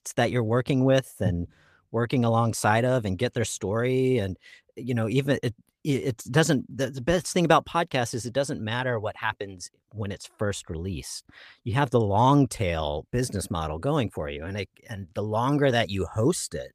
that you're working with and working alongside of, and get their story. And you know, even it it doesn't the best thing about podcasts is it doesn't matter what happens when it's first released. You have the long tail business model going for you, and and the longer that you host